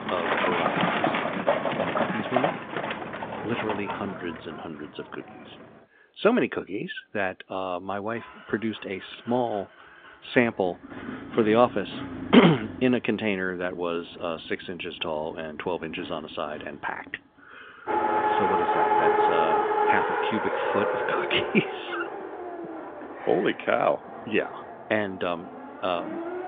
of varieties of cookies were made. Literally hundreds and hundreds of cookies. So many cookies that uh, my wife produced a small sample for the office in a container that was uh, six inches tall and 12 inches on a side and packed. So what is that? That's uh half a cubic foot of cookies. Holy cow. Yeah. And um, um